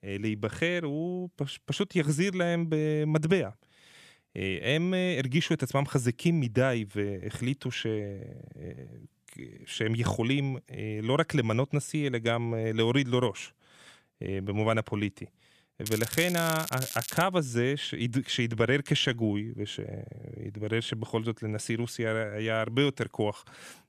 להיבחר הוא פשוט יחזיר להם במטבע. הם הרגישו את עצמם חזקים מדי והחליטו ש... שהם יכולים לא רק למנות נשיא אלא גם להוריד לו ראש במובן הפוליטי. ולכן הקו הזה שהתברר כשגוי ושהתברר שבכל זאת לנשיא רוסיה היה הרבה יותר כוח